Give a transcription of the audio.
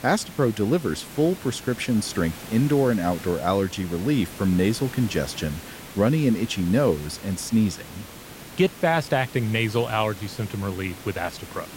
Astapro delivers full prescription strength indoor and outdoor allergy relief from nasal congestion, runny and itchy nose, and sneezing. Get fast acting nasal allergy symptom relief with Astapro.